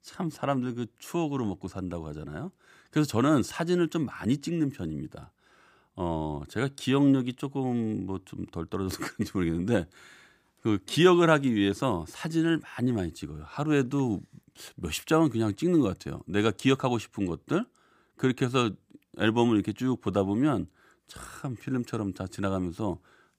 참 사람들 그 추억으로 먹고 산다고 하잖아요. 그래서 저는 사진을 좀 많이 찍는 편입니다. 어, 제가 기억력이 조금, 뭐, 좀덜 떨어져서 그런지 모르겠는데, 그, 기억을 하기 위해서 사진을 많이 많이 찍어요. 하루에도 몇십 장은 그냥 찍는 것 같아요. 내가 기억하고 싶은 것들? 그렇게 해서 앨범을 이렇게 쭉 보다 보면, 참, 필름처럼 다 지나가면서